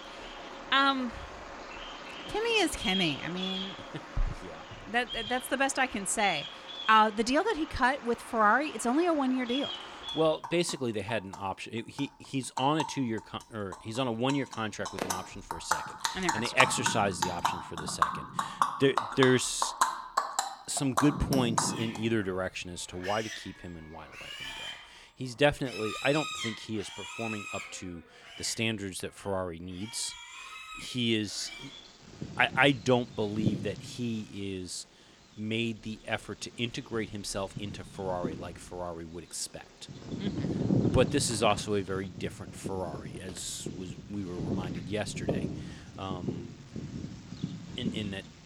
Um. Kimmy is Kimmy. I mean, yeah, that that, that's the best I can say. Uh, The deal that he cut with Ferrari, it's only a one-year deal. Well, basically, they had an option. He he's on a two-year or he's on a one-year contract with an option for a second, and and they exercised the option for the second. There's some good points in either direction as to why to keep him and why to let him go. He's definitely. I don't think he is performing up to the standards that Ferrari needs. He is. I don't believe that he is made the effort to integrate himself into Ferrari like Ferrari would expect. Mm-hmm. But this is also a very different Ferrari, as was we were reminded yesterday, um, in in that